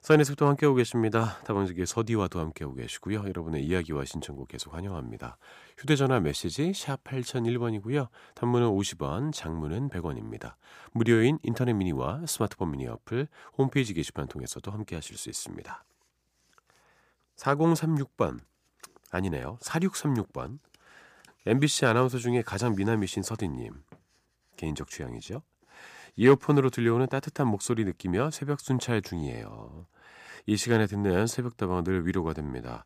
사인의 습도 함께하고 계십니다. 다만 여기 서디와도 함께하고 계시고요. 여러분의 이야기와 신청곡 계속 환영합니다. 휴대전화 메시지 샷 8001번이고요. 단문은 50원, 장문은 100원입니다. 무료인 인터넷 미니와 스마트폰 미니 어플, 홈페이지 게시판 통해서도 함께하실 수 있습니다. 4036번, 아니네요. 4636번. MBC 아나운서 중에 가장 미남이신 서디님. 개인적 취향이죠. 이어폰으로 들려오는 따뜻한 목소리 느끼며 새벽 순찰 중이에요. 이 시간에 듣는 새벽다방은 늘 위로가 됩니다.